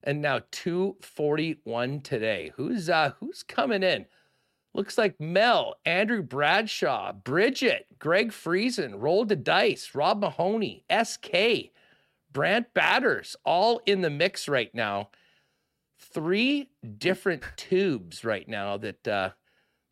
and now two forty-one today. Who's uh, who's coming in? looks like mel andrew bradshaw bridget greg friesen roll the dice rob mahoney sk brant batters all in the mix right now three different tubes right now that uh,